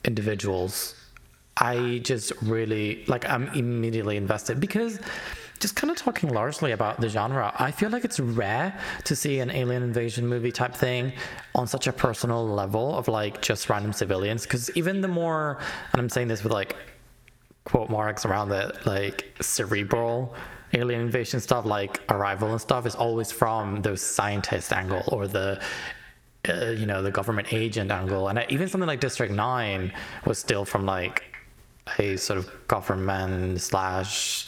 individuals i just really like i'm immediately invested because just kind of talking largely about the genre i feel like it's rare to see an alien invasion movie type thing on such a personal level of like just random civilians cuz even the more and i'm saying this with like Quote marks around that like cerebral alien invasion stuff like arrival and stuff is always from the scientist angle or the uh, you know the government agent angle and even something like district 9 was still from like a sort of government/ slash